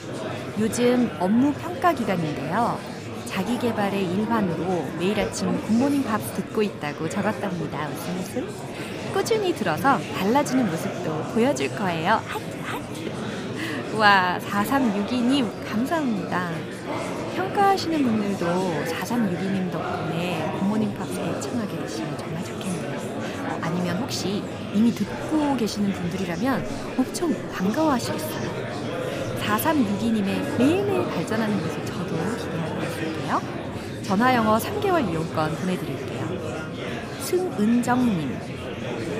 요즘 업무 평가 기간인데요. 자기 개발의 일환으로 매일 아침 굿모닝 팝스 듣고 있다고 적었답니다. 웃음 웃음. 꾸준히 들어서 달라지는 모습도 보여줄 거예요. 하트, 하트. 와, 4362님, 감사합니다. 평가하시는 분들도 4362님 덕분에 굿모닝팝스 애청하게 되시면 정말 좋겠네요. 어, 아니면 혹시 이미 듣고 계시는 분들이라면 엄청 반가워하시겠어요. 4362님의 매일매일 발전하는 모습 저도 기대하고 있을게요. 전화영어 3개월 이용권 보내드릴게요. 승은정님